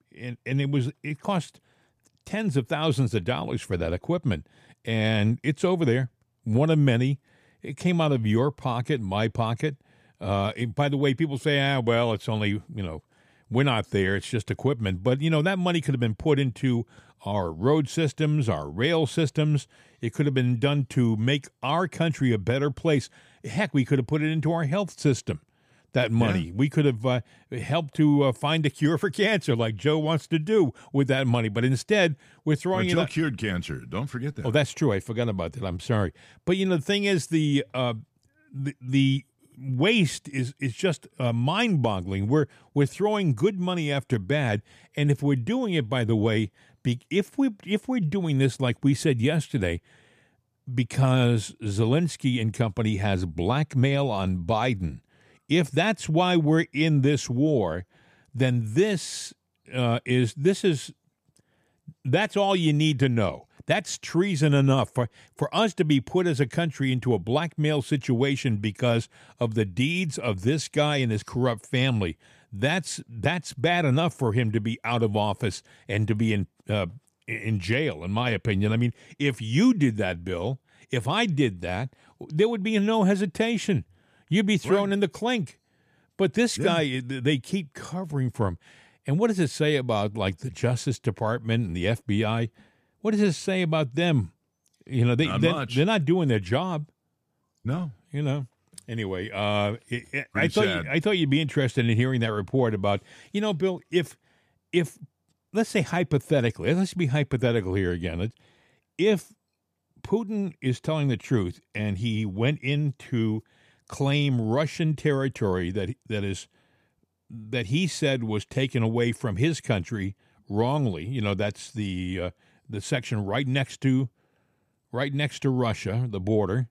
and it was it cost. Tens of thousands of dollars for that equipment, and it's over there. One of many. It came out of your pocket, my pocket. Uh, by the way, people say, "Ah, well, it's only you know, we're not there. It's just equipment." But you know, that money could have been put into our road systems, our rail systems. It could have been done to make our country a better place. Heck, we could have put it into our health system. That money yeah. we could have uh, helped to uh, find a cure for cancer, like Joe wants to do with that money, but instead we're throwing. But it Joe out- cured cancer. Don't forget that. Oh, that's true. I forgot about that. I'm sorry. But you know the thing is the uh, the, the waste is is just uh, mind boggling. We're we're throwing good money after bad, and if we're doing it by the way, be- if we if we're doing this like we said yesterday, because Zelensky and company has blackmail on Biden. If that's why we're in this war, then this uh, is this is that's all you need to know. That's treason enough for, for us to be put as a country into a blackmail situation because of the deeds of this guy and his corrupt family. That's that's bad enough for him to be out of office and to be in uh, in jail. In my opinion, I mean, if you did that, Bill, if I did that, there would be no hesitation you'd be thrown right. in the clink but this yeah. guy they keep covering for him and what does it say about like the justice department and the FBI what does it say about them you know they are not, they, not doing their job no you know anyway uh Pretty i sad. thought you, i thought you'd be interested in hearing that report about you know bill if if let's say hypothetically let's be hypothetical here again if putin is telling the truth and he went into claim russian territory that that is that he said was taken away from his country wrongly you know that's the uh, the section right next to right next to russia the border